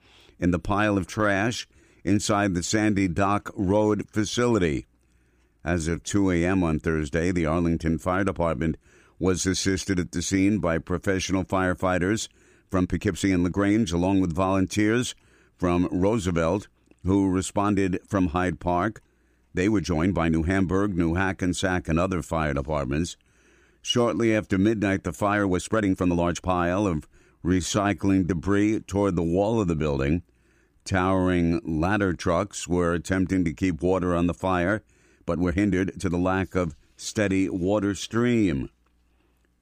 in the pile of trash inside the Sandy Dock Road facility. As of 2 a.m. on Thursday, the Arlington Fire Department was assisted at the scene by professional firefighters. From Poughkeepsie and Lagrange, along with volunteers from Roosevelt, who responded from Hyde Park. They were joined by New Hamburg, New Hackensack, and, and other fire departments. Shortly after midnight, the fire was spreading from the large pile of recycling debris toward the wall of the building. Towering ladder trucks were attempting to keep water on the fire, but were hindered to the lack of steady water stream.